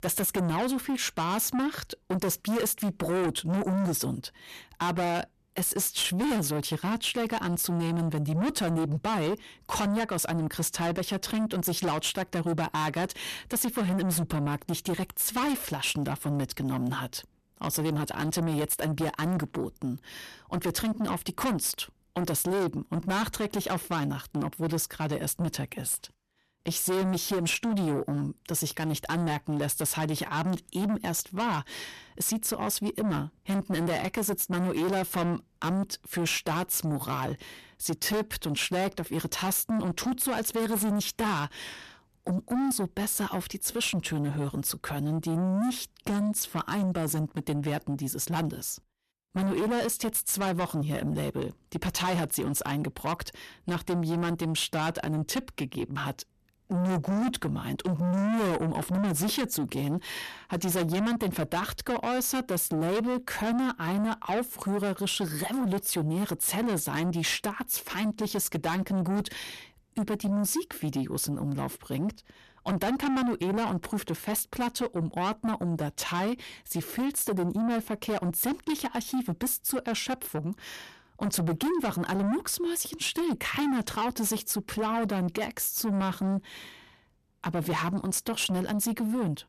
dass das genauso viel Spaß macht und das Bier ist wie Brot, nur ungesund. Aber es ist schwer, solche Ratschläge anzunehmen, wenn die Mutter nebenbei Cognac aus einem Kristallbecher trinkt und sich lautstark darüber ärgert, dass sie vorhin im Supermarkt nicht direkt zwei Flaschen davon mitgenommen hat. Außerdem hat Ante mir jetzt ein Bier angeboten. Und wir trinken auf die Kunst und das Leben und nachträglich auf Weihnachten, obwohl es gerade erst Mittag ist. Ich sehe mich hier im Studio um, das sich gar nicht anmerken lässt, dass Abend eben erst war. Es sieht so aus wie immer. Hinten in der Ecke sitzt Manuela vom Amt für Staatsmoral. Sie tippt und schlägt auf ihre Tasten und tut so, als wäre sie nicht da, um umso besser auf die Zwischentöne hören zu können, die nicht ganz vereinbar sind mit den Werten dieses Landes. Manuela ist jetzt zwei Wochen hier im Label. Die Partei hat sie uns eingebrockt, nachdem jemand dem Staat einen Tipp gegeben hat, nur gut gemeint und nur um auf Nummer sicher zu gehen, hat dieser jemand den Verdacht geäußert, das Label könne eine aufrührerische revolutionäre Zelle sein, die staatsfeindliches Gedankengut über die Musikvideos in Umlauf bringt. Und dann kam Manuela und prüfte Festplatte um Ordner, um Datei. Sie filzte den E-Mail-Verkehr und sämtliche Archive bis zur Erschöpfung und zu beginn waren alle mucksmäuschen still keiner traute sich zu plaudern gags zu machen aber wir haben uns doch schnell an sie gewöhnt